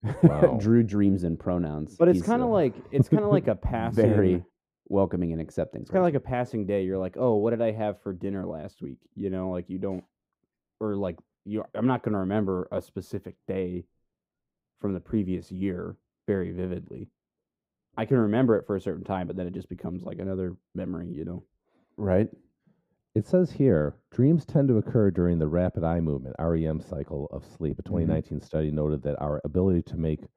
Drew dreams and pronouns, but it's kind of the... like it's kind of like a passing, very welcoming and accepting. It's kind of like a passing day. You're like, oh, what did I have for dinner last week? You know, like you don't, or like you, I'm not gonna remember a specific day from the previous year very vividly. I can remember it for a certain time, but then it just becomes like another memory, you know, right. It says here, dreams tend to occur during the rapid eye movement (REM) cycle of sleep. A 2019 mm-hmm. study noted that our ability to make